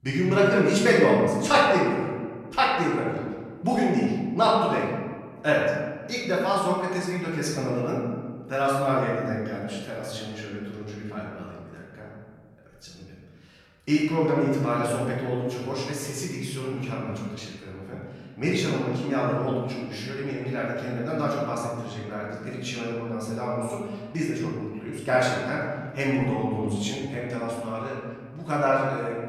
Bir gün bırakırım. Hiç belli olmaz. Çat diye bırakırım. Tak diye bırakırım. Bugün değil. Not today. Evet. İlk defa Sokrates Video Kes kanalının Teras Noir yayınına denk geldim. Şu terasçığımı şöyle turuncu bir kalbe alayım bir dakika. Evet canım benim. İlk program itibariyle sohbeti oldukça hoş ve sesi diksiyonu mükemmel. Çok teşekkür ederim efendim. Meriç Hanım'la kimyaları oldukça uyuşuyor. Eminim ileride kendilerinden daha çok bahsettireceklerdir. Meriç Çirme'de buradan selam olsun. Biz de çok mutluyuz. Gerçekten hem burada olduğumuz için hem telasunları bu kadar e,